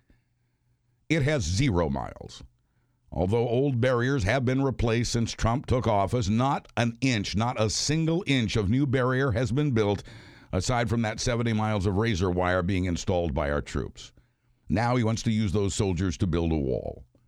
It has zero miles. Although old barriers have been replaced since Trump took office, not an inch, not a single inch of new barrier has been built, aside from that 70 miles of razor wire being installed by our troops. Now he wants to use those soldiers to build a wall.